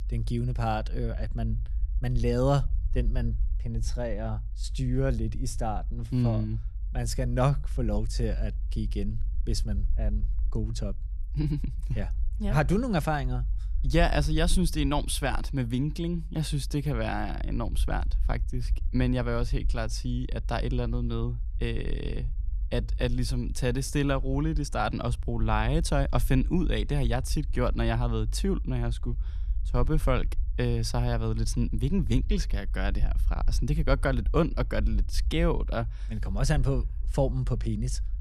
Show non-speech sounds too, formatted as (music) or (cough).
den givende part, at man man lader den, man penetrerer, styre lidt i starten, for mm. man skal nok få lov til at give igen, hvis man er en god top. (laughs) ja. Ja. Har du nogle erfaringer? Ja, altså jeg synes, det er enormt svært med vinkling. Jeg synes, det kan være enormt svært, faktisk. Men jeg vil også helt klart sige, at der er et eller andet med... Øh at, at ligesom tage det stille og roligt i starten, også bruge legetøj, og finde ud af, det har jeg tit gjort, når jeg har været i tvivl, når jeg skulle toppe folk, så har jeg været lidt sådan, hvilken vinkel skal jeg gøre det her fra. Og sådan, det kan godt gøre lidt ondt, og gøre det lidt skævt. Og Men det kommer også an på formen på penis.